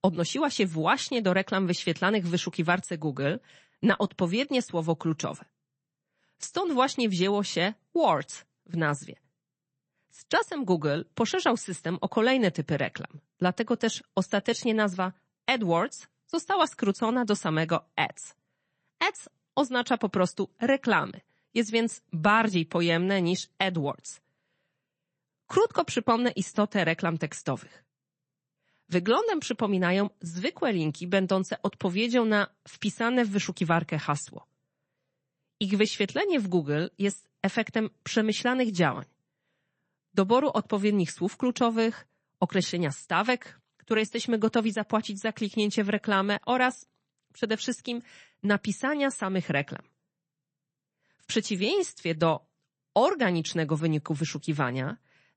odnosiła się właśnie do reklam wyświetlanych w wyszukiwarce Google na odpowiednie słowo kluczowe. Stąd właśnie wzięło się Words w nazwie. Z czasem Google poszerzał system o kolejne typy reklam, dlatego też ostatecznie nazwa AdWords została skrócona do samego Ads. Ads oznacza po prostu reklamy. Jest więc bardziej pojemne niż AdWords. Krótko przypomnę istotę reklam tekstowych. Wyglądem przypominają zwykłe linki, będące odpowiedzią na wpisane w wyszukiwarkę hasło. Ich wyświetlenie w Google jest efektem przemyślanych działań: doboru odpowiednich słów kluczowych, określenia stawek, które jesteśmy gotowi zapłacić za kliknięcie w reklamę oraz przede wszystkim napisania samych reklam. W przeciwieństwie do organicznego wyniku wyszukiwania,